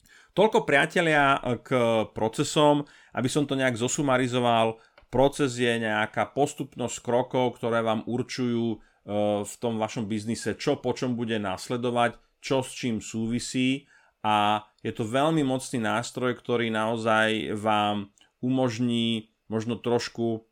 toľko, priatelia, k procesom. Aby som to nejak zosumarizoval, proces je nejaká postupnosť krokov, ktoré vám určujú v tom vašom biznise, čo po čom bude nasledovať, čo s čím súvisí. A je to veľmi mocný nástroj, ktorý naozaj vám umožní možno trošku